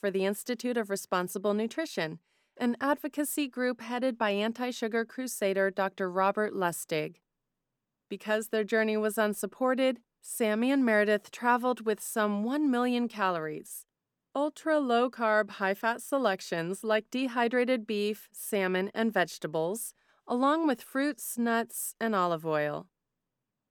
the Institute of Responsible Nutrition, an advocacy group headed by anti sugar crusader Dr. Robert Lustig. Because their journey was unsupported, Sammy and Meredith traveled with some 1 million calories, ultra low carb, high fat selections like dehydrated beef, salmon, and vegetables, along with fruits, nuts, and olive oil.